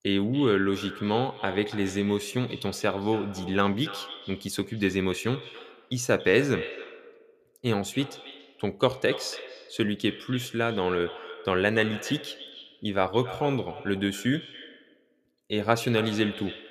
Et où logiquement, avec les émotions et ton cerveau dit limbique, donc qui s'occupe des émotions, il s'apaise. Et ensuite, ton cortex, celui qui est plus là dans, le, dans l'analytique, il va reprendre le dessus et rationaliser le tout.